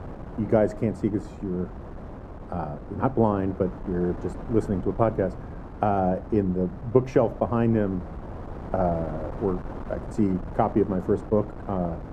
you guys can't see because you're uh, you're not blind, but you're just listening to a podcast. Uh, in the bookshelf behind him were. Uh, I could see a copy of my first book